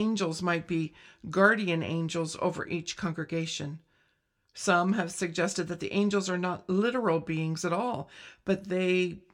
might be guardian angels over each congregation. Some have suggested that the angels are not literal beings at all, but they